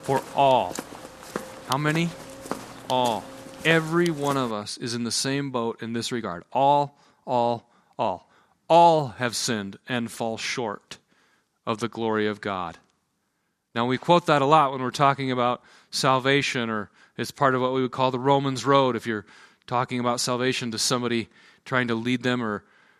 for all how many all every one of us is in the same boat in this regard all all all all have sinned and fall short of the glory of God Now we quote that a lot when we're talking about salvation or it's part of what we would call the Romans Road if you're talking about salvation to somebody trying to lead them or uh,